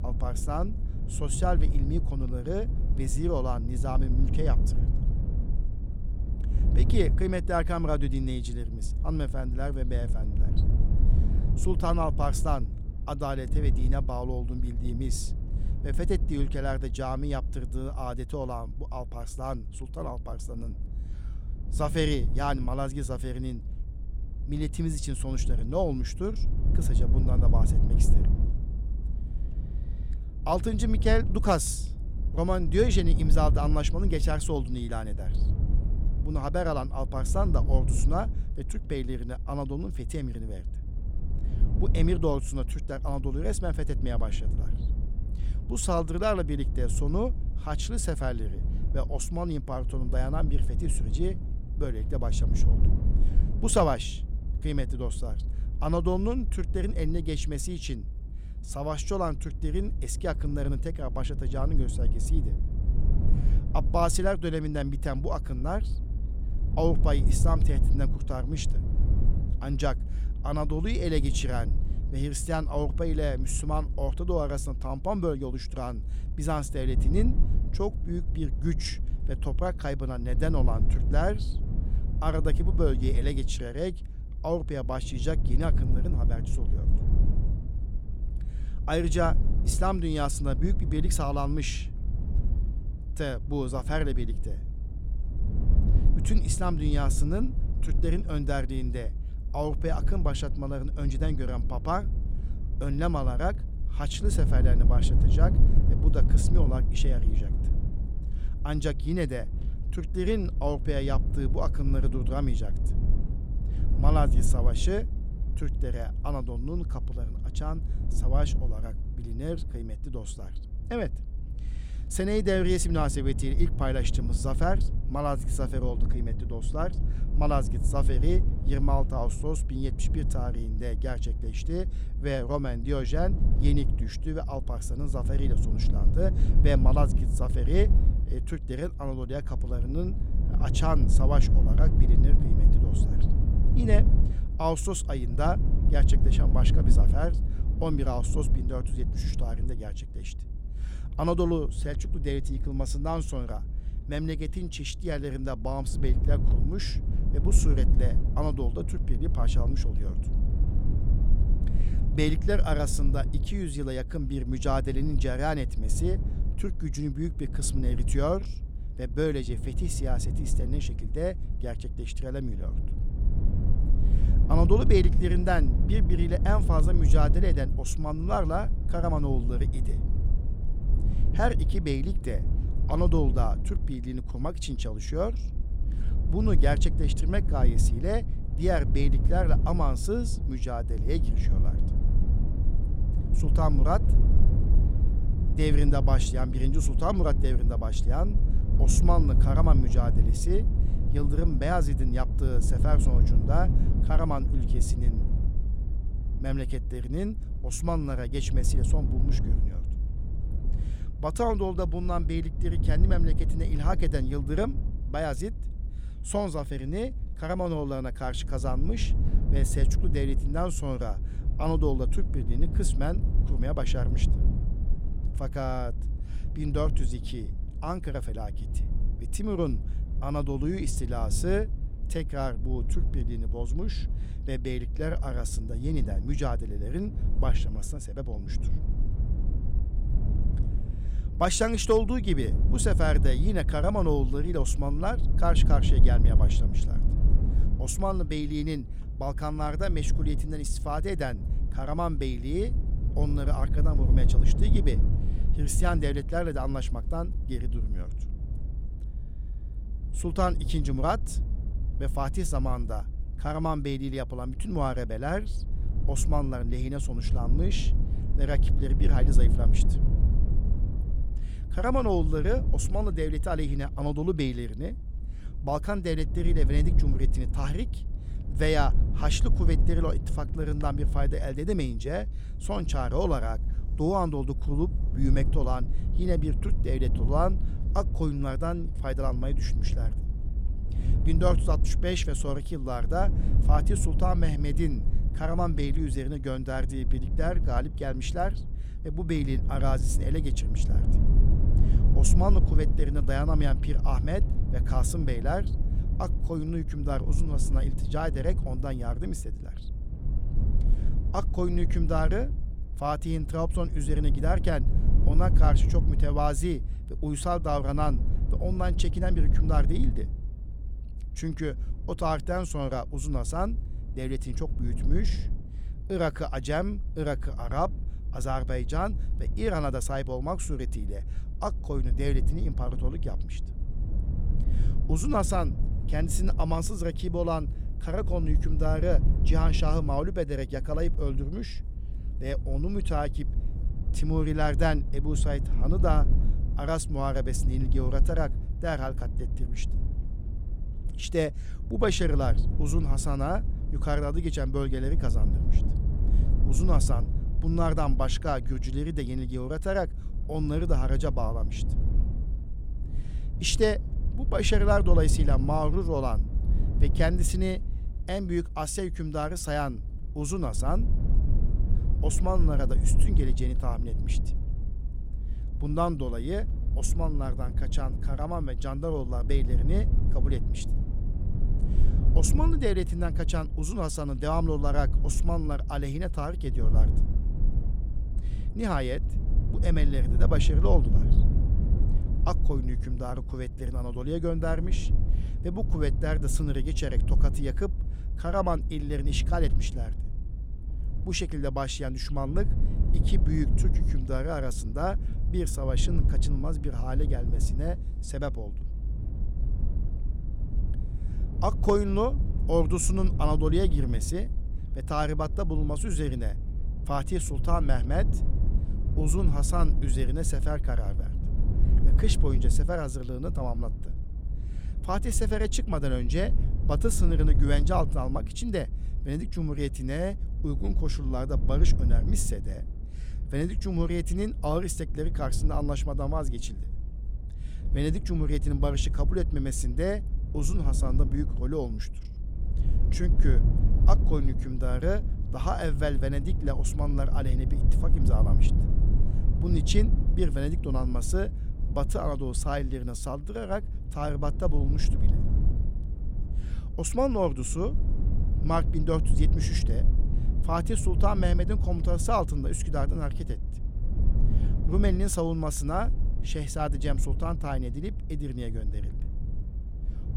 Alparslan, sosyal ve ilmi konuları vezir olan nizami mülke yaptırırdı. Peki kıymetli Erkan Radyo dinleyicilerimiz, hanımefendiler ve beyefendiler. Sultan Alparslan, adalete ve dine bağlı olduğunu bildiğimiz ve fethettiği ülkelerde cami yaptırdığı adeti olan bu Alparslan, Sultan Alparslan'ın zaferi yani Malazgirt zaferinin milletimiz için sonuçları ne olmuştur? kısaca bundan da bahsetmek isterim. Altıncı Mikel Dukas, Roman Diyojen'in imzalı anlaşmanın geçerli olduğunu ilan eder. Bunu haber alan Alparslan da ordusuna ve Türk beylerine Anadolu'nun fethi emirini verdi. Bu emir doğrultusunda Türkler Anadolu'yu resmen fethetmeye başladılar. Bu saldırılarla birlikte sonu Haçlı Seferleri ve Osmanlı İmparatorluğu'nun dayanan bir fetih süreci böylelikle başlamış oldu. Bu savaş Kıymetli dostlar, Anadolu'nun Türklerin eline geçmesi için savaşçı olan Türklerin eski akınlarını tekrar başlatacağının göstergesiydi. Abbasiler döneminden biten bu akınlar Avrupa'yı İslam tehdidinden kurtarmıştı. Ancak Anadolu'yu ele geçiren ve Hristiyan Avrupa ile Müslüman Orta Doğu arasında tampon bölge oluşturan Bizans devletinin çok büyük bir güç ve toprak kaybına neden olan Türkler aradaki bu bölgeyi ele geçirerek... Avrupa'ya başlayacak yeni akınların habercisi oluyordu. Ayrıca İslam dünyasında büyük bir birlik sağlanmıştı bu zaferle birlikte. Bütün İslam dünyasının Türklerin önderliğinde Avrupa'ya akın başlatmalarını önceden gören Papa, önlem alarak Haçlı seferlerini başlatacak ve bu da kısmi olarak işe yarayacaktı. Ancak yine de Türklerin Avrupa'ya yaptığı bu akınları durduramayacaktı. Malazgirt Savaşı, Türklere Anadolu'nun kapılarını açan savaş olarak bilinir kıymetli dostlar. Evet, seneyi devriyesi münasebetiyle ilk paylaştığımız zafer, Malazgirt Zaferi oldu kıymetli dostlar. Malazgirt Zaferi, 26 Ağustos 1071 tarihinde gerçekleşti ve Roman Diyojen yenik düştü ve Alparslan'ın zaferiyle sonuçlandı. Ve Malazgirt Zaferi, e, Türklerin Anadolu'ya kapılarının açan savaş olarak bilinir kıymetli dostlar. Yine Ağustos ayında gerçekleşen başka bir zafer 11 Ağustos 1473 tarihinde gerçekleşti. Anadolu Selçuklu devleti yıkılmasından sonra memleketin çeşitli yerlerinde bağımsız beylikler kurulmuş ve bu suretle Anadolu'da Türk Birliği parçalanmış oluyordu. Beylikler arasında 200 yıla yakın bir mücadelenin cereyan etmesi Türk gücünü büyük bir kısmını eritiyor ve böylece fetih siyaseti istenilen şekilde gerçekleştirelemiyordu. Anadolu beyliklerinden birbiriyle en fazla mücadele eden Osmanlılarla Karamanoğulları idi. Her iki beylik de Anadolu'da Türk birliğini kurmak için çalışıyor. Bunu gerçekleştirmek gayesiyle diğer beyliklerle amansız mücadeleye girişiyorlardı. Sultan Murat devrinde başlayan, birinci Sultan Murat devrinde başlayan Osmanlı-Karaman mücadelesi Yıldırım Beyazid'in yaptığı sefer sonucunda Karaman ülkesinin memleketlerinin Osmanlılara geçmesiyle son bulmuş görünüyordu. Batı Anadolu'da bulunan beylikleri kendi memleketine ilhak eden Yıldırım Beyazid son zaferini Karamanoğullarına karşı kazanmış ve Selçuklu Devleti'nden sonra Anadolu'da Türk Birliği'ni kısmen kurmaya başarmıştı. Fakat 1402 Ankara felaketi ve Timur'un Anadolu'yu istilası tekrar bu Türk birliğini bozmuş ve beylikler arasında yeniden mücadelelerin başlamasına sebep olmuştur. Başlangıçta olduğu gibi bu sefer de yine Karamanoğulları ile Osmanlılar karşı karşıya gelmeye başlamışlardı. Osmanlı Beyliği'nin Balkanlarda meşguliyetinden istifade eden Karaman Beyliği onları arkadan vurmaya çalıştığı gibi Hristiyan devletlerle de anlaşmaktan geri durmuyordu. Sultan II. Murat ve Fatih zamanında Karaman Beyliği ile yapılan bütün muharebeler Osmanlıların lehine sonuçlanmış ve rakipleri bir hayli zayıflamıştı. Karamanoğulları Osmanlı Devleti aleyhine Anadolu beylerini, Balkan Devletleri ile Venedik Cumhuriyeti'ni tahrik veya Haçlı Kuvvetleri ile ittifaklarından bir fayda elde edemeyince son çare olarak Doğu Anadolu'da kurulup büyümekte olan yine bir Türk Devleti olan Ak koyunlardan faydalanmayı düşünmüşlerdi. 1465 ve sonraki yıllarda Fatih Sultan Mehmed'in Karaman Beyliği üzerine gönderdiği birlikler galip gelmişler ve bu beyliğin arazisini ele geçirmişlerdi. Osmanlı kuvvetlerine dayanamayan Pir Ahmet ve Kasım Beyler, Ak koyunlu hükümdar Uzunrası'na iltica ederek ondan yardım istediler. Ak koyunlu hükümdarı Fatih'in Trabzon üzerine giderken, ona karşı çok mütevazi ve uysal davranan ve ondan çekinen bir hükümdar değildi. Çünkü o tarihten sonra Uzun Hasan devletini çok büyütmüş, Irak'ı Acem, Irak'ı Arap, Azerbaycan ve İran'a da sahip olmak suretiyle Akkoyunlu devletini imparatorluk yapmıştı. Uzun Hasan kendisini amansız rakibi olan Karakonlu hükümdarı Cihan Şah'ı mağlup ederek yakalayıp öldürmüş ve onu mütakip Timurilerden Ebu Said Han'ı da Aras Muharebesi'nde yenilgiye uğratarak derhal katlettirmişti. İşte bu başarılar Uzun Hasan'a yukarıda adı geçen bölgeleri kazandırmıştı. Uzun Hasan bunlardan başka Gürcüleri de yenilgiye uğratarak onları da haraca bağlamıştı. İşte bu başarılar dolayısıyla mağrur olan ve kendisini en büyük Asya hükümdarı sayan Uzun Hasan... Osmanlılara da üstün geleceğini tahmin etmişti. Bundan dolayı Osmanlılardan kaçan Karaman ve Candaroğullar beylerini kabul etmişti. Osmanlı devletinden kaçan Uzun Hasan'ı devamlı olarak Osmanlılar aleyhine tahrik ediyorlardı. Nihayet bu emellerinde de başarılı oldular. Akkoyun hükümdarı kuvvetlerini Anadolu'ya göndermiş ve bu kuvvetler de sınırı geçerek tokatı yakıp Karaman illerini işgal etmişlerdi. Bu şekilde başlayan düşmanlık iki büyük Türk hükümdarı arasında bir savaşın kaçınılmaz bir hale gelmesine sebep oldu. Akkoyunlu ordusunun Anadolu'ya girmesi ve taribatta bulunması üzerine Fatih Sultan Mehmet Uzun Hasan üzerine sefer karar verdi ve kış boyunca sefer hazırlığını tamamlattı. Fatih sefere çıkmadan önce batı sınırını güvence altına almak için de Venedik Cumhuriyeti'ne uygun koşullarda barış önermişse de Venedik Cumhuriyeti'nin ağır istekleri karşısında anlaşmadan vazgeçildi. Venedik Cumhuriyeti'nin barışı kabul etmemesinde Uzun Hasan'da büyük rolü olmuştur. Çünkü Akkoyun hükümdarı daha evvel Venedik ile Osmanlılar aleyhine bir ittifak imzalamıştı. Bunun için bir Venedik donanması Batı Anadolu sahillerine saldırarak tahribatta bulunmuştu bile. Osmanlı ordusu Mart 1473'te Fatih Sultan Mehmet'in komutası altında Üsküdar'dan hareket etti. Rumeli'nin savunmasına Şehzade Cem Sultan tayin edilip Edirne'ye gönderildi.